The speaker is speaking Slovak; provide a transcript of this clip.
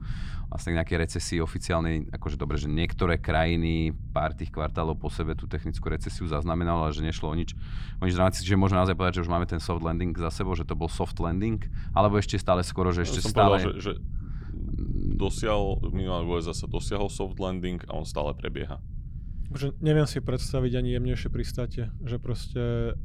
vlastne nejaké recesie oficiálne, akože dobre, že niektoré krajiny pár tých kvartálov po sebe tú technickú recesiu zaznamenalo a že nešlo o nič. Oni nič že možno môžeme povedať, že už máme ten soft landing za sebou, že to bol soft landing, alebo ešte stále skoro, že ešte ja no, stále... Povedal, že, že dosial, zase dosiahol soft landing a on stále prebieha. Protože neviem si predstaviť ani jemnejšie pristatie, že proste